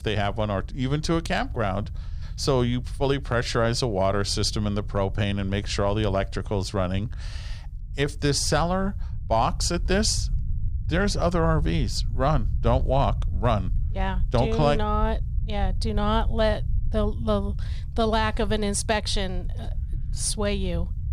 they have one or even to a campground. So you fully pressurize the water system and the propane and make sure all the electrical is running. If the seller box at this there's other RVs. Run, don't walk. Run. Yeah. Don't do collect. not. Yeah. Do not let the, the, the lack of an inspection sway you.